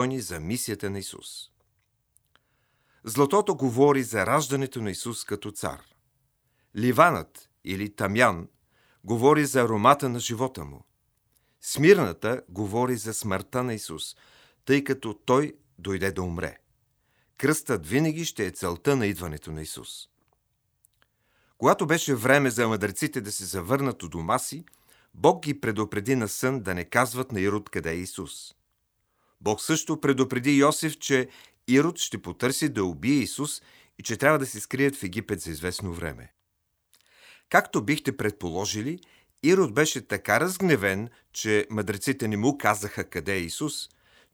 за мисията на Исус. Златото говори за раждането на Исус като цар. Ливанът или Тамян говори за аромата на живота му. Смирната говори за смъртта на Исус, тъй като той дойде да умре. Кръстът винаги ще е целта на идването на Исус. Когато беше време за мъдреците да се завърнат у дома си, Бог ги предупреди на сън да не казват на Ирод къде е Исус. Бог също предупреди Йосиф, че Ирод ще потърси да убие Исус и че трябва да се скрият в Египет за известно време. Както бихте предположили, Ирод беше така разгневен, че мъдреците не му казаха къде е Исус,